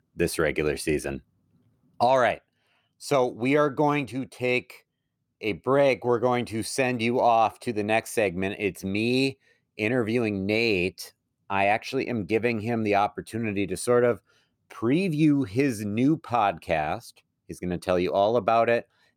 this regular season. All right. So we are going to take a break. We're going to send you off to the next segment. It's me interviewing Nate. I actually am giving him the opportunity to sort of preview his new podcast. He's going to tell you all about it